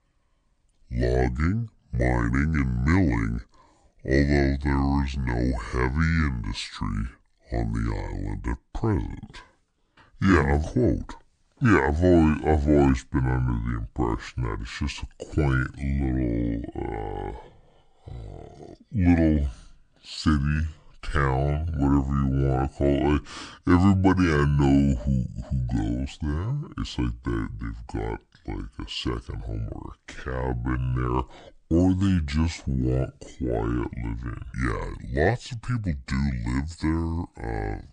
Logging, mining, and milling, although there is no heavy industry on the island at present. yeah, I I've, yeah I've always, I've always been under the impression that it's just a quaint little uh, uh, little city town, whatever you want to call it. Like everybody I know who, who goes there. It's like they, they've got like a second home or a cabin there or they just want quiet living. Yeah, lots of people do live there. Uh,